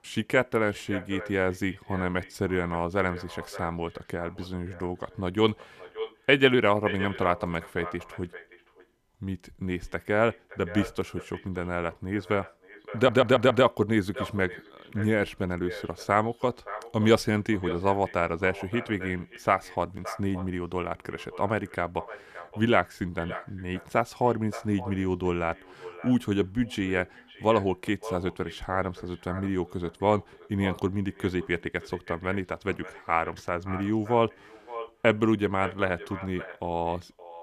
Sikertelenségét jelzi, hanem egyszerűen az elemzések számoltak el bizonyos dolgokat. Nagyon egyelőre arra még nem találtam megfejtést, hogy mit néztek el, de biztos, hogy sok minden el lett nézve. De akkor nézzük is meg nyersben először a számokat, ami azt jelenti, hogy az Avatar az első hétvégén 134 millió dollárt keresett Amerikába, világszinten 434 millió dollárt, úgyhogy a büdzséje valahol 250 és 350 millió között van, én ilyenkor mindig középértéket szoktam venni, tehát vegyük 300 millióval. Ebből ugye már lehet tudni az